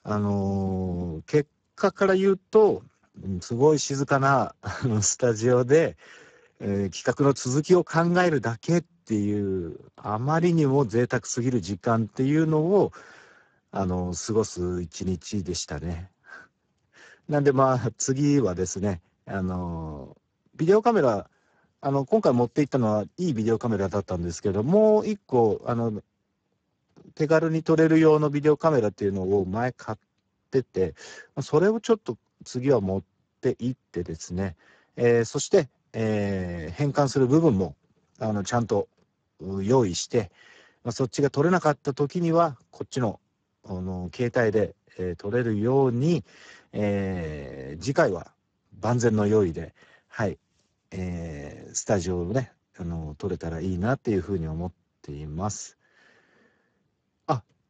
あのー、結果から言うと、うん、すごい静かなあのスタジオで、えー、企画の続きを考えるだけっていうあまりにも贅沢すぎる時間っていうのを、あのー、過ごす一日でしたね。なんでまあ次はですねあのビデオカメラあの今回持って行ったのはいいビデオカメラだったんですけどもう一個あの手軽に撮れる用のビデオカメラっていうのを前買っててそれをちょっと次は持って行ってですねそして変換する部分もちゃんと用意してそっちが撮れなかった時にはこっちの携帯で撮れるように次回は万全の用意ではいスタジオをね撮れたらいいなっていうふうに思っています。あ